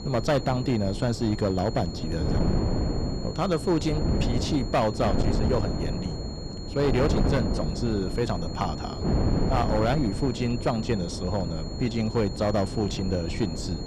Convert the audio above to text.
那么在当地呢，算是一个老板级的人物。哦、他的父亲脾气暴躁，其实又很严厉，所以刘景正总是非常的怕他。那偶然与父亲撞见的时候呢，毕竟会遭到父亲的训斥。